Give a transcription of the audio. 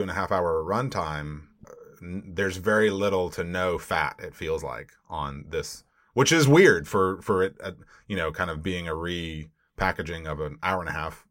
and a half hour runtime, there's very little to no fat. It feels like on this. Which is weird for for it, uh, you know, kind of being a repackaging of an hour and a half,